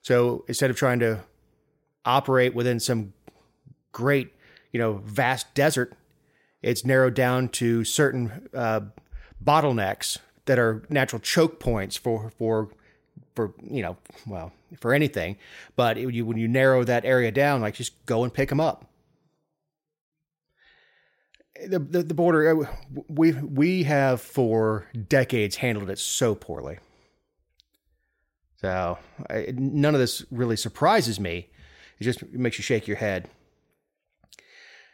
So instead of trying to operate within some great, you know, vast desert, it's narrowed down to certain uh, bottlenecks that are natural choke points for for for you know well for anything but it, you, when you narrow that area down like just go and pick them up the, the, the border we, we have for decades handled it so poorly so I, none of this really surprises me it just makes you shake your head